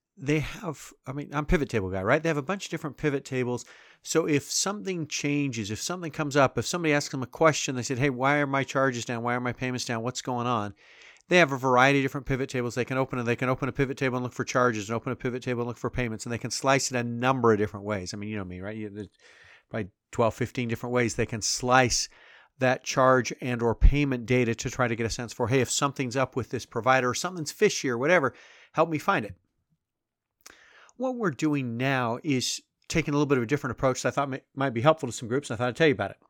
they have—I mean, I'm a pivot table guy, right? They have a bunch of different pivot tables. So, if something changes, if something comes up, if somebody asks them a question, they said, "Hey, why are my charges down? Why are my payments down? What's going on?" They have a variety of different pivot tables. They can open and they can open a pivot table and look for charges, and open a pivot table and look for payments, and they can slice it a number of different ways. I mean, you know me, right? You, the, by 12, 15 different ways they can slice that charge and or payment data to try to get a sense for, hey, if something's up with this provider or something's fishy or whatever, help me find it. What we're doing now is taking a little bit of a different approach that I thought might be helpful to some groups. And I thought I'd tell you about it.